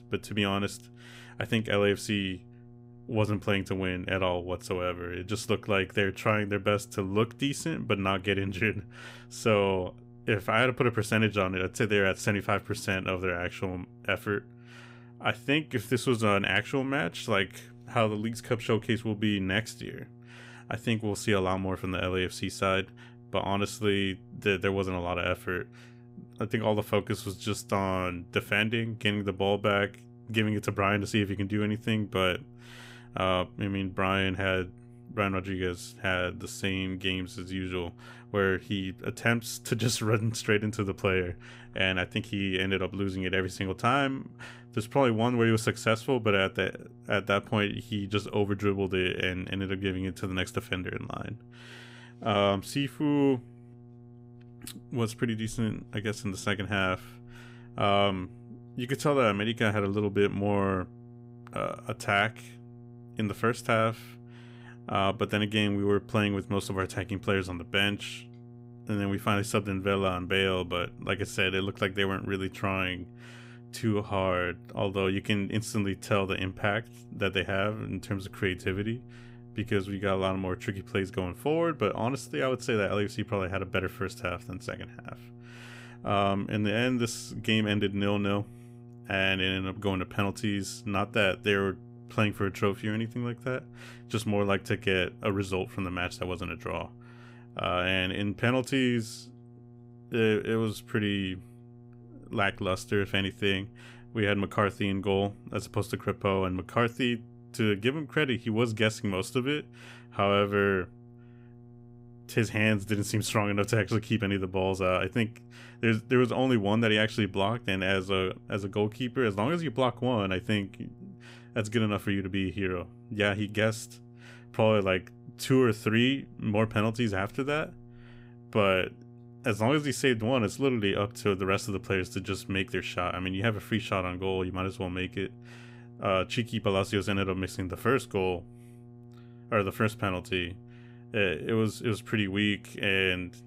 but to be honest i think lafc wasn't playing to win at all whatsoever it just looked like they're trying their best to look decent but not get injured so if i had to put a percentage on it i'd say they're at 75% of their actual effort i think if this was an actual match like how the league's cup showcase will be next year i think we'll see a lot more from the lafc side but honestly there wasn't a lot of effort I think all the focus was just on defending, getting the ball back, giving it to Brian to see if he can do anything. But uh, I mean, Brian had Brian Rodriguez had the same games as usual, where he attempts to just run straight into the player, and I think he ended up losing it every single time. There's probably one where he was successful, but at that at that point, he just over dribbled it and ended up giving it to the next defender in line. Um, Sifu. Was pretty decent, I guess, in the second half. Um, you could tell that America had a little bit more uh, attack in the first half. Uh, but then again, we were playing with most of our attacking players on the bench. And then we finally subbed in Vela and Bale. But like I said, it looked like they weren't really trying too hard. Although you can instantly tell the impact that they have in terms of creativity because we got a lot of more tricky plays going forward but honestly i would say that lfc probably had a better first half than second half um, in the end this game ended nil nil and it ended up going to penalties not that they were playing for a trophy or anything like that just more like to get a result from the match that wasn't a draw uh, and in penalties it, it was pretty lackluster if anything we had mccarthy in goal as opposed to Kripo and mccarthy to give him credit, he was guessing most of it. However, his hands didn't seem strong enough to actually keep any of the balls out. I think there's there was only one that he actually blocked, and as a as a goalkeeper, as long as you block one, I think that's good enough for you to be a hero. Yeah, he guessed probably like two or three more penalties after that. But as long as he saved one, it's literally up to the rest of the players to just make their shot. I mean, you have a free shot on goal, you might as well make it. Uh Cheeky Palacios ended up missing the first goal. Or the first penalty. It, it was it was pretty weak and